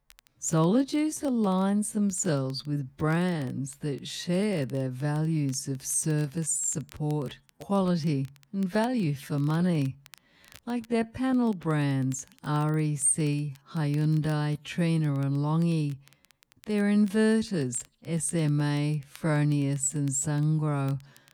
Solar Juice aligns themselves with brands that share their values of service, support, quality, and value for money, like their panel brands REC, Hyundai, Trina, and Longi, their inverters SMA, Fronius, and Sungrow,